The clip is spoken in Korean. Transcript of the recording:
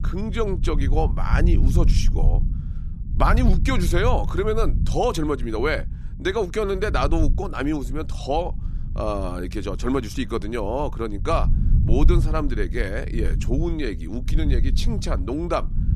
긍정적이고 많이 웃어주시고 많이 웃겨주세요. 그러면 더 젊어집니다. 왜 내가 웃겼는데 나도 웃고 남이 웃으면 더어 이렇게 젊어질 수 있거든요. 그러니까 모든 사람들에게 예 좋은 얘기 웃기는 얘기 칭찬 농담.